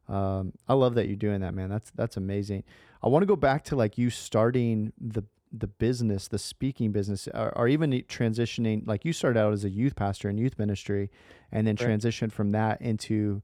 i love that you're doing that man that's that's amazing i want to go back to like you starting the the business, the speaking business, or, or even transitioning, like you started out as a youth pastor in youth ministry and then sure. transitioned from that into